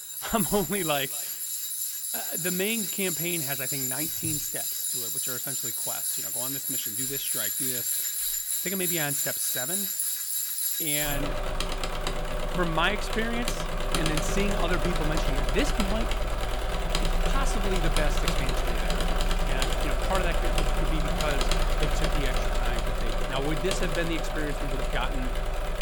I'm only like. Uh, the main campaign has, I think, 19 steps to it, which are essentially quests. You know, go on this mission, do this strike, do this. I think I may be on step seven. And from my experience, and then seeing other people mentioning it, this might, it's possibly the best expansion they've ever done. And I, you know, part of that could, could be because they took the extra time to bake it. Now, would this have been the experience we would have gotten